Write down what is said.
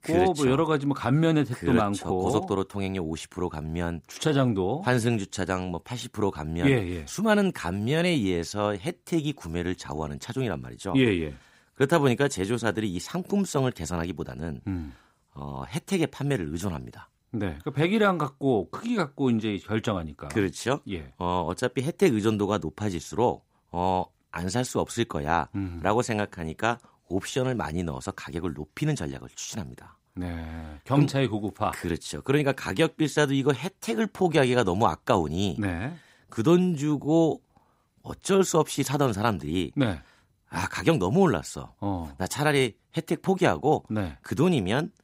그렇죠. 뭐 여러 가지 뭐 감면의 혜택도 그렇죠. 많고 고속도로 통행료 50% 감면, 주차장도 어, 환승 주차장 뭐80% 감면. 예, 예. 수많은 감면에 의해서 혜택이 구매를 좌우하는 차종이란 말이죠. 예, 예. 그렇다 보니까 제조사들이 이 상품성을 개선하기보다는 음. 어, 혜택의 판매를 의존합니다. 네. 그 그러니까 배기량 갖고 크기 갖고 이제 결정하니까. 그렇죠. 예. 어, 어차피 혜택 의존도가 높아질수록 어, 안살수 없을 거야라고 음. 생각하니까 옵션을 많이 넣어서 가격을 높이는 전략을 추진합니다. 네, 경차의 고급화 그, 그렇죠. 그러니까 가격 비싸도 이거 혜택을 포기하기가 너무 아까우니 네. 그돈 주고 어쩔 수 없이 사던 사람들이 네. 아 가격 너무 올랐어 어. 나 차라리 혜택 포기하고 네. 그 돈이면